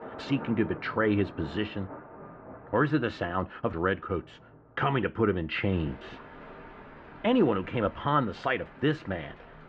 seeking to betray his position? Or is it the sound of the redcoats coming to put him in chains? Anyone who came upon the sight of this man,